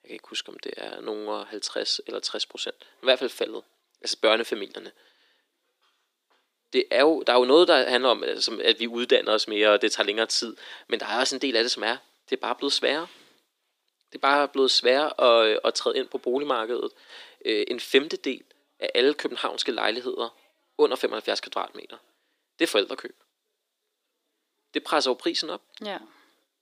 jeg kan ikke huske, om det er nogle 50 eller 60%, i hvert fald faldet, altså børnefamilierne. Det er jo, der er jo noget, der handler om, altså, at vi uddanner os mere, og det tager længere tid, men der er også en del af det, som er, det er bare blevet sværere. Det er bare blevet sværere at, at træde ind på boligmarkedet. En femtedel af alle københavnske lejligheder under 75 kvadratmeter, det er forældrekøb. Det presser jo prisen op. Ja.